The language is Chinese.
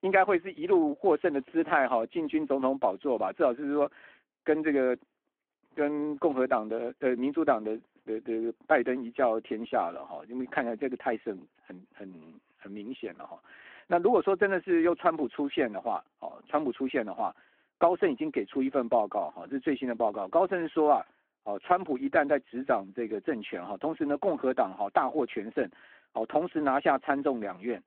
应该会是一路获胜的姿态哈进军总统宝座吧，至少是说跟这个跟共和党的呃民主党的的的拜登一较天下了哈，因为看起来这个太甚很很很明显了哈。那如果说真的是又川普出现的话，哦，川普出现的话，高盛已经给出一份报告哈，这是最新的报告，高盛说啊。哦，川普一旦在执掌这个政权哈、哦，同时呢，共和党哈、哦、大获全胜，哦，同时拿下参众两院